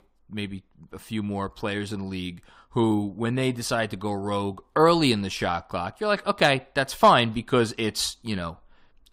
maybe a few more players in the league who, when they decide to go rogue early in the shot clock, you're like, okay, that's fine because it's, you know,